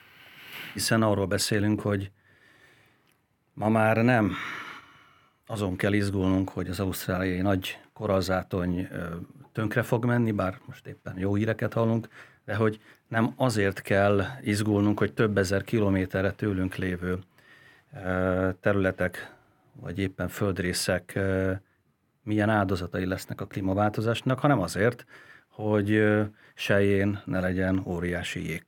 Hiszen arról beszélünk, hogy ma már nem. Azon kell izgulnunk, hogy az ausztráliai nagy korallzátony tönkre fog menni, bár most éppen jó híreket hallunk, de hogy nem azért kell izgulnunk, hogy több ezer kilométerre tőlünk lévő területek vagy éppen földrészek milyen áldozatai lesznek a klímaváltozásnak, hanem azért, hogy Sején ne legyen óriási